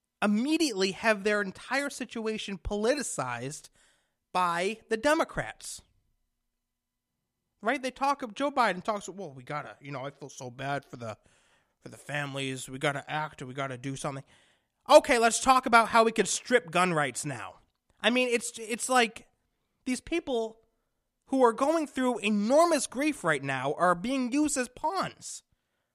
immediately have their entire situation politicized by the Democrats. Right? They talk of Joe Biden. Talks well. We gotta, you know, I feel so bad for the for the families. We gotta act. Or we gotta do something. Okay, let's talk about how we can strip gun rights now. I mean it's it's like these people who are going through enormous grief right now are being used as pawns,